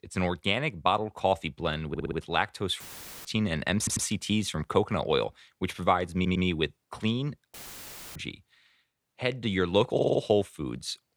It's an organic bottled coffee blend with lactose protein and MCTs from coconut oil, which provides me with clean energy. Head to your local Whole Foods